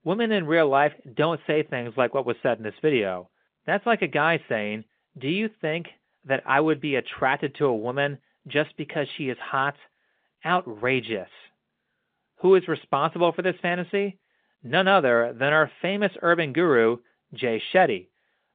Women in real life don't say things like what was said in this video. That's like a guy saying, Do you think that I would be attracted to a woman just because she is hot? Outrageous. Who is responsible for this fantasy? None other than our famous urban guru, Jay Shetty.